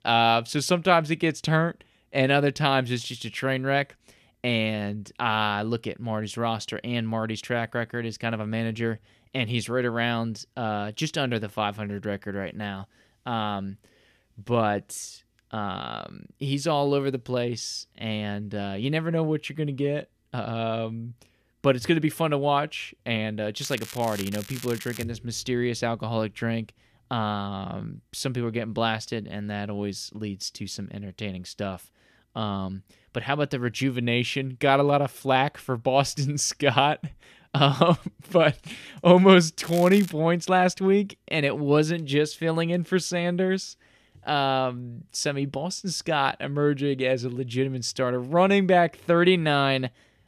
Uh, so sometimes it gets turned, and other times it's just a train wreck. And I uh, look at Marty's roster and Marty's track record as kind of a manager, and he's right around uh, just under the 500 record right now. Um, but. Um, he's all over the place, and uh, you never know what you're gonna get., um, but it's gonna be fun to watch. and uh, just like a party. you know, people are drinking this mysterious alcoholic drink. Um, some people are getting blasted, and that always leads to some entertaining stuff. Um, but how about the rejuvenation? Got a lot of flack for Boston Scott, um, but almost 20 points last week, and it wasn't just filling in for Sanders. Um, semi Boston Scott emerging as a legitimate starter, running back